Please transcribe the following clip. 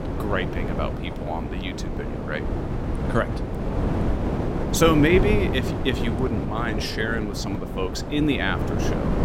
griping about people on the YouTube video, right? Correct. So maybe if, if you wouldn't mind sharing with some of the folks in the after show,